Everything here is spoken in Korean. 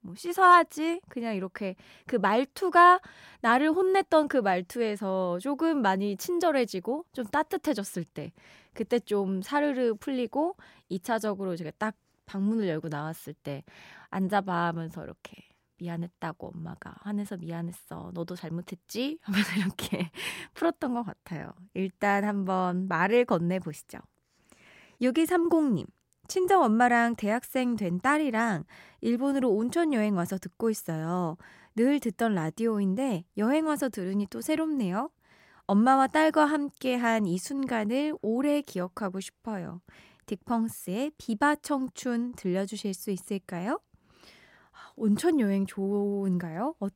뭐 씻어야지. 그냥 이렇게 그 말투가 나를 혼냈던 그 말투에서 조금 많이 친절해지고 좀 따뜻해졌을 때 그때 좀 사르르 풀리고 이차적으로 제가 딱 방문을 열고 나왔을 때 앉아봐하면서 이렇게. 미안했다고 엄마가 화내서 미안했어. 너도 잘못했지? 하면서 이렇게 풀었던 것 같아요. 일단 한번 말을 건네보시죠. 6230님 친정엄마랑 대학생 된 딸이랑 일본으로 온천여행 와서 듣고 있어요. 늘 듣던 라디오인데 여행 와서 들으니 또 새롭네요. 엄마와 딸과 함께한 이 순간을 오래 기억하고 싶어요. 딕펑스의 비바 청춘 들려주실 수 있을까요? 온천여행 좋은가요?